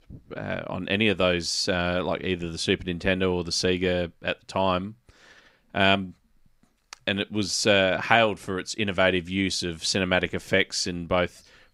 on any of those, uh, like either the Super Nintendo or the Sega at the time. Um, and it was uh, hailed for its innovative use of cinematic effects in both